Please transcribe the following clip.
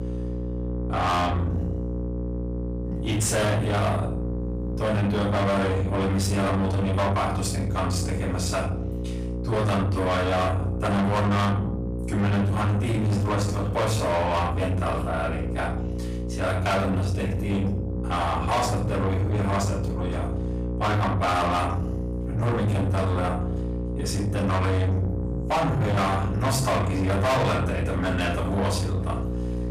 itse ja toinen työkaveri olimme siellä muutamien vapaaehtoisten kanssa tekemässä tuotantoa ja tänä vuonna – Kymmenet tuhannet ihmiset loistivat poissaolollaan kentältä, eli siellä käytännössä tehtiin haastatteluja, hyviä haastatteluja paikan päällä nurmikentällä ja sitten oli vanhoja nostalgisia tallenteita menneiltä vuosilta.